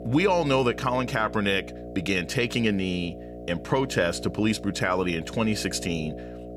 We all know that Colin Kaepernick began taking a knee in protest to police brutality in 2016,